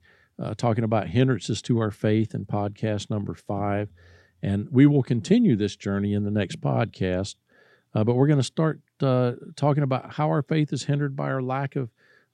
uh, talking about hindrances to our faith in podcast number five. And we will continue this journey in the next podcast. Uh, but we're going to start uh, talking about how our faith is hindered by our lack of,